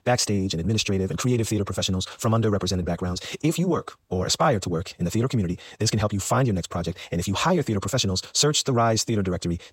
backstage and administrative and creative theater professionals from underrepresented backgrounds. If you work or aspire to work in the theater community, this can help you find your next project. And if you hire theater professionals, search the Rise Theater directory